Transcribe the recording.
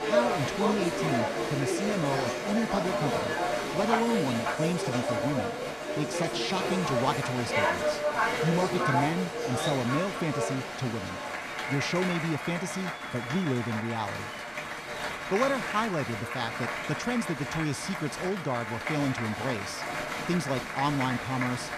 How in 2018 can the CMO of any public company, let alone one that claims to be for women, make such shocking, derogatory statements? You market to men and sell a male fantasy to women. Your show may be a fantasy, but we live in reality. The letter highlighted the fact that the trends that Victoria's Secret's old guard were failing to embrace. Things like online commerce,